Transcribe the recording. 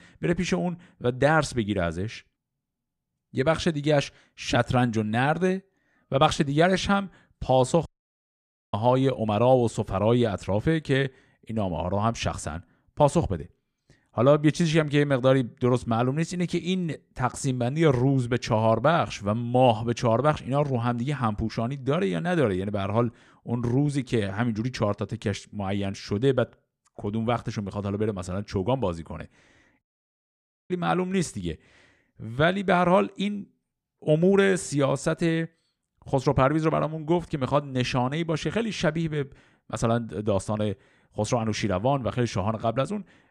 بره پیش اون و درس بگیر ازش یه بخش دیگهش شطرنج و نرده و بخش دیگرش هم پاسخ نامه های عمرا و سفرای اطرافه که این نامه ها رو هم شخصا پاسخ بده حالا یه چیزی هم که مقداری درست معلوم نیست اینه که این تقسیم بندی روز به چهار بخش و ماه به چهار بخش اینا رو هم دیگه همپوشانی داره یا نداره یعنی به حال اون روزی که همینجوری چهار تا تکش معین شده بعد کدوم وقتش رو میخواد حالا بره مثلا چوگان بازی کنه خیلی معلوم نیست دیگه ولی به هر حال این امور سیاست خسرو پرویز رو برامون گفت که میخواد نشانه ای باشه خیلی شبیه به مثلا داستان خسرو انوشیروان و خیلی شاهان قبل از اون